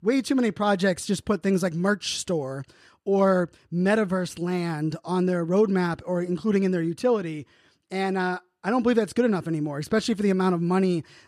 way too many projects just put things like merch store or metaverse land on their roadmap or including in their utility and uh, i don't believe that's good enough anymore especially for the amount of money